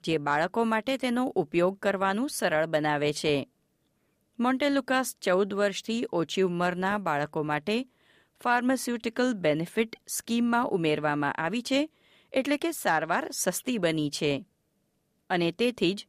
જે બાળકો માટે તેનો ઉપયોગ કરવાનું સરળ બનાવે છે મોન્ટેલુકાસ ચૌદ વર્ષથી ઓછી ઉંમરના બાળકો માટે ફાર્માસ્યુટીકલ બેનિફિટ સ્કીમમાં ઉમેરવામાં આવી છે એટલે કે સારવાર સસ્તી બની છે અને તેથી જ